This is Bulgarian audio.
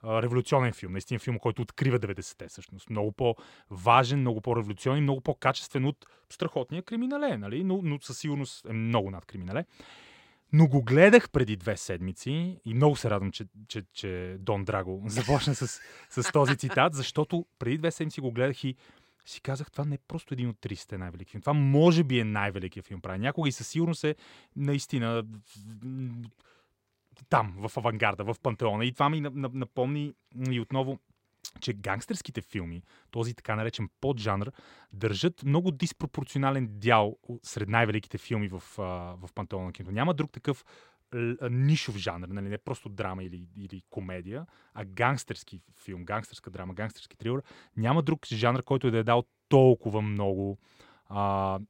Революционен филм, наистина филм, който открива 90-те, всъщност. Много по-важен, много по-революционен много по-качествен от страхотния криминале, нали? но, но, със сигурност е много над криминале. Но го гледах преди две седмици и много се радвам, че, че, че Дон Драго започна с, с този цитат, защото преди две седмици го гледах и си казах, това не е просто един от 300 най-велики филми. Това може би е най-великият филм, прави. някога и със сигурност е наистина там, в авангарда, в пантеона. И това ми напомни и отново че гангстерските филми, този така наречен поджанр, държат много диспропорционален дял сред най-великите филми в, в пантеона Няма друг такъв нишов жанр, нали? не просто драма или, или комедия, а гангстерски филм, гангстерска драма, гангстерски трилър Няма друг жанр, който е да е дал толкова много